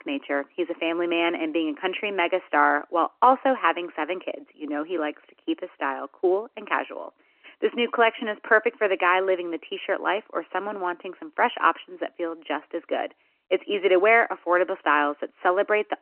nature. He's a family man and being a country megastar while also having seven kids, you know he likes to keep his style cool and casual. This new collection is perfect for the guy living the t shirt life or someone wanting some fresh options that feel just as good. It's easy to wear, affordable styles that celebrate the